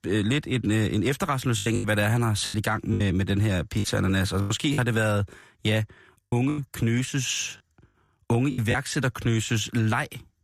lidt en, en efterrationalisering af, hvad det er, han har sat i gang med, med den her pizza ananas. Altså måske har det været, ja, unge knøses, unge iværksætter knøses leg